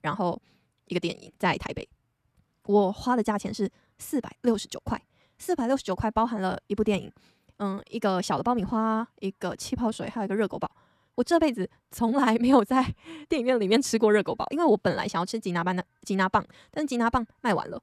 然后一个电影在台北。我花的价钱是四百六十九块，四百六十九块包含了一部电影，嗯，一个小的爆米花，一个气泡水，还有一个热狗堡。我这辈子从来没有在电影院里面吃过热狗堡，因为我本来想要吃吉拿棒的吉拿棒，但是吉拿棒卖完